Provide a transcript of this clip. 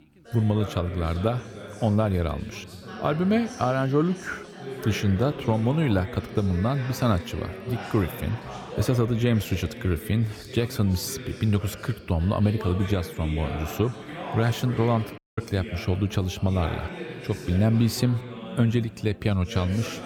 vurmalı çalgılarda onlar yer almış. Albüme aranjörlük dışında trombonuyla katkıda bulunan bir sanatçı var. Dick Griffin, esas adı James Richard Griffin, Jackson Mississippi, 1940 doğumlu Amerikalı bir caz tromboncusu. Russian Roland Kirk'le yapmış olduğu çalışmalarla çok bilinen bir isim. Öncelikle piyano çalmış